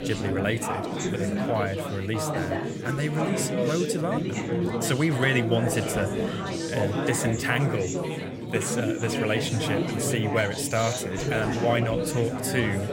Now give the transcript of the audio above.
Ghibli related, but they've acquired for release there, and they release loads of artman So we really wanted to uh, disentangle this uh, this relationship and see where it started and why not talk to